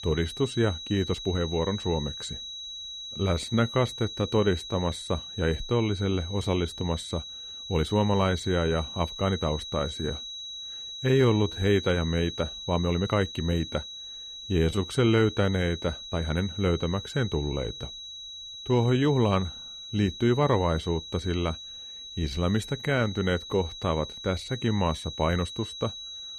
todistus- ja kiitospuheenvuoron suomeksi. Läsnä kastetta todistamassa ja ehtoolliselle osallistumassa oli suomalaisia ja afgaanitaustaisia. Ei ollut heitä ja meitä, vaan me olimme kaikki meitä, Jeesuksen löytäneitä tai hänen löytämäkseen tulleita. Tuohon juhlaan liittyi varovaisuutta, sillä Islamista kääntyneet kohtaavat tässäkin maassa painostusta,